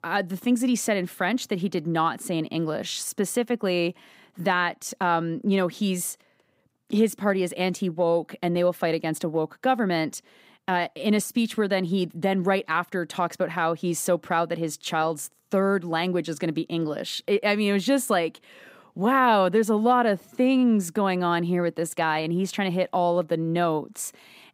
the things that he said in French that he did not say in English, specifically that um, you know he's his party is anti woke and they will fight against a woke government. Uh, in a speech where then he then right after talks about how he's so proud that his child's third language is going to be english it, i mean it was just like wow there's a lot of things going on here with this guy and he's trying to hit all of the notes